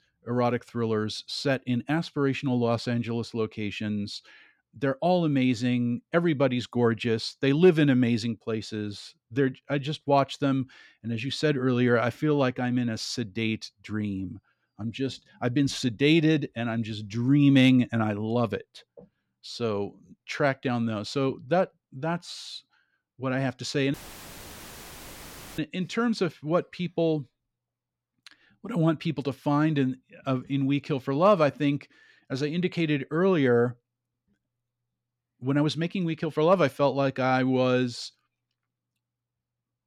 erotic thrillers set in aspirational Los Angeles locations. They're all amazing. Everybody's gorgeous. They live in amazing places. They're, I just watch them, and as you said earlier, I feel like I'm in a sedate dream. I'm just—I've been sedated, and I'm just dreaming, and I love it. So track down those. So that—that's what I have to say. And in terms of what people, what I want people to find in uh, in We Kill for Love, I think, as I indicated earlier. When I was making We Kill for Love, I felt like I was